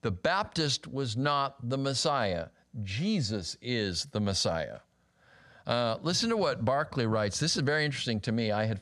the Baptist was not the Messiah. Jesus is the Messiah. Uh, listen to what Barclay writes. This is very interesting to me. I had